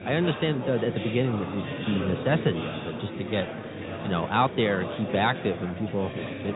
I understand uh, at the beginning the the necessity of it, just to get you know out there, keep active, and people you know they,